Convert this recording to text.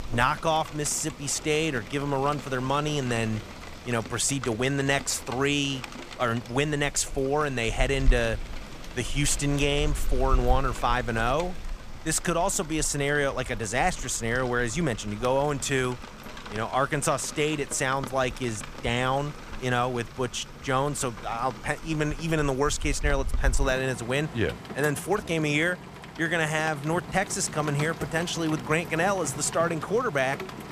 knock off Mississippi State or give them a run for their money and then, you know, proceed to win the next three or win the next four and they head into the Houston game four and one or five and oh. This could also be a scenario, like a disastrous scenario, where as you mentioned, you go oh and two. You know Arkansas State. It sounds like is down. You know with Butch Jones. So I'll pe- even even in the worst case scenario, let's pencil that in as a win. Yeah. And then fourth game of the year, you're gonna have North Texas coming here potentially with Grant Gannell as the starting quarterback.